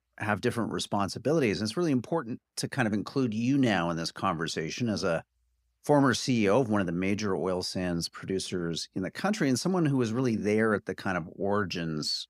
have different responsibilities. And it's really important to kind of include you now in this conversation as a former CEO of one of the major oil sands producers in the country and someone who was really there at the kind of origins